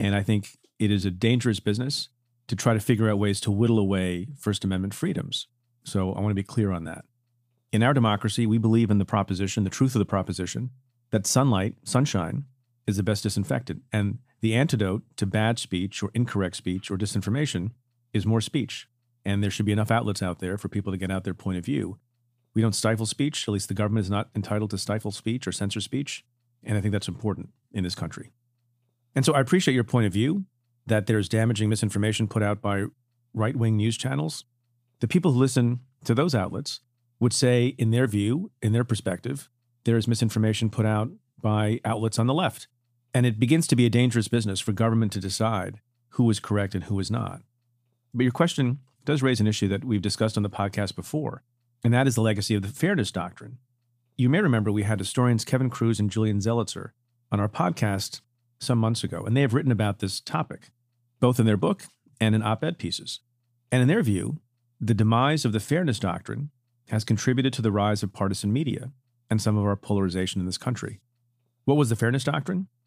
And I think it is a dangerous business to try to figure out ways to whittle away First Amendment freedoms. So I want to be clear on that. In our democracy, we believe in the proposition, the truth of the proposition, that sunlight, sunshine, is the best disinfectant. And the antidote to bad speech or incorrect speech or disinformation is more speech. And there should be enough outlets out there for people to get out their point of view. We don't stifle speech. At least the government is not entitled to stifle speech or censor speech. And I think that's important in this country. And so I appreciate your point of view that there's damaging misinformation put out by right wing news channels. The people who listen to those outlets would say, in their view, in their perspective, there is misinformation put out by outlets on the left. And it begins to be a dangerous business for government to decide who is correct and who is not. But your question does raise an issue that we've discussed on the podcast before. And that is the legacy of the fairness doctrine. You may remember we had historians Kevin Cruz and Julian Zelizer on our podcast some months ago, and they've written about this topic both in their book and in op-ed pieces. And in their view, the demise of the fairness doctrine has contributed to the rise of partisan media and some of our polarization in this country. What was the fairness doctrine?